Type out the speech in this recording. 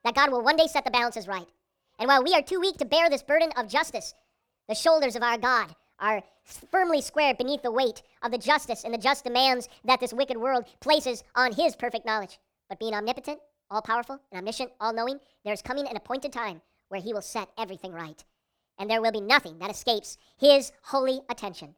that god will one day set the balances right and while we are too weak to bear this burden of justice the shoulders of our god are firmly squared beneath the weight of the justice and the just demands that this wicked world places on his perfect knowledge. But being omnipotent, all powerful, and omniscient, all knowing, there is coming an appointed time where he will set everything right. And there will be nothing that escapes his holy attention.